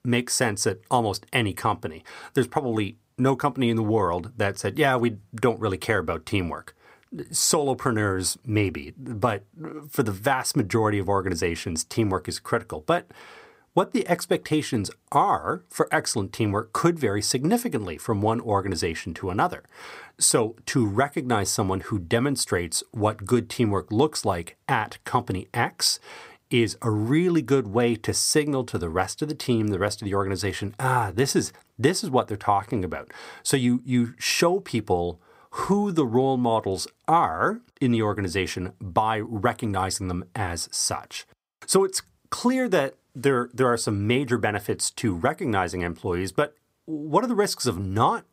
makes sense at almost any company there's probably no company in the world that said yeah we don't really care about teamwork solopreneurs maybe but for the vast majority of organizations teamwork is critical but what the expectations are for excellent teamwork could vary significantly from one organization to another. So to recognize someone who demonstrates what good teamwork looks like at Company X is a really good way to signal to the rest of the team, the rest of the organization, ah, this is, this is what they're talking about. So you you show people who the role models are in the organization by recognizing them as such. So it's clear that. There, there are some major benefits to recognizing employees, but what are the risks of not